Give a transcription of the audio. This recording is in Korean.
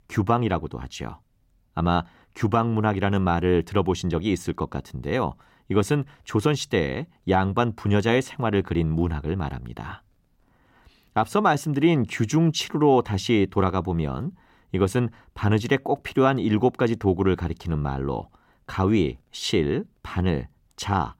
규방이라고도 하죠. 아마 규방문학이라는 말을 들어보신 적이 있을 것 같은데요. 이것은 조선시대에 양반 부녀자의 생활을 그린 문학을 말합니다. 앞서 말씀드린 규중치루로 다시 돌아가 보면 이것은 바느질에 꼭 필요한 일곱 가지 도구를 가리키는 말로 가위, 실, 바늘, 자,